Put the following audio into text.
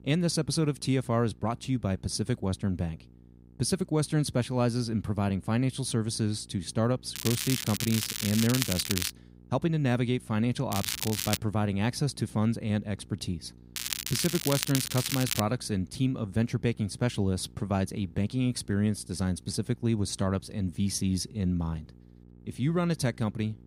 And this episode of TFR is brought to you by Pacific Western Bank. Pacific Western specializes in providing financial services to startups, growth stage companies, and their investors, helping to navigate financial obstacles by providing access to funds and expertise. Pacific Western's customized products and team of venture banking specialists provides a banking experience designed specifically with startups and VCs in mind. If you run a tech company